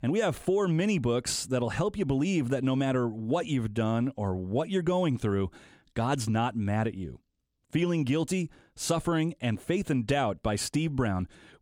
And we have four mini books that'll help you believe that no matter what you've done or what you're going through, God's not mad at you. Feeling Guilty, Suffering and Faith and Doubt by Steve Brown